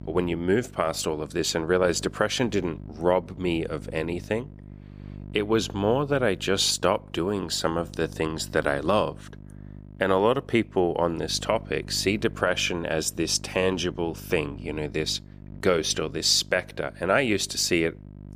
or when you move past all of this and realize depression didn't rob me of anything it was more that i just stopped doing some of the things that i loved and a lot of people on this topic see depression as this tangible thing you know this ghost or this specter and i used to see it